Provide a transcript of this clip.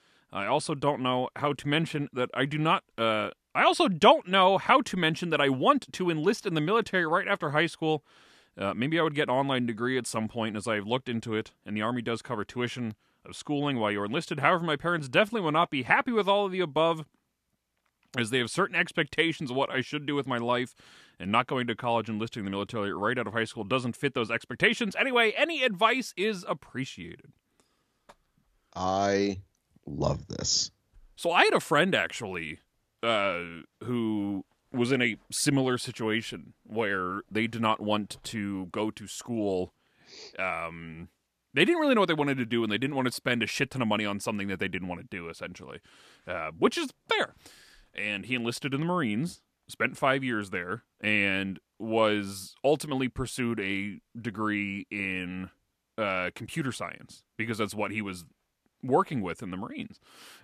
i also don't know how to mention that i do not uh, i also don't know how to mention that i want to enlist in the military right after high school uh, maybe i would get an online degree at some point as i have looked into it and the army does cover tuition of schooling while you're enlisted however my parents definitely will not be happy with all of the above as they have certain expectations of what i should do with my life and not going to college and enlisting in the military right out of high school doesn't fit those expectations. Anyway, any advice is appreciated. I love this. So I had a friend, actually, uh, who was in a similar situation where they did not want to go to school. Um, they didn't really know what they wanted to do, and they didn't want to spend a shit ton of money on something that they didn't want to do, essentially. Uh, which is fair. And he enlisted in the Marines spent five years there and was ultimately pursued a degree in, uh, computer science because that's what he was working with in the Marines.